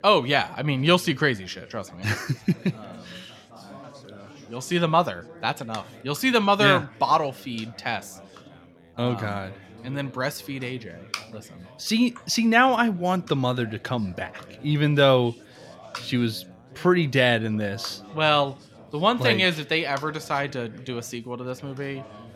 Oh, yeah, I mean, you'll see crazy shit. trust me. um, uh, you'll see the mother. That's enough. You'll see the mother yeah. bottle feed Tess. Um, oh God. and then breastfeed A j listen see see now I want the mother to come back, even though she was pretty dead in this. Well, the one thing like, is if they ever decide to do a sequel to this movie,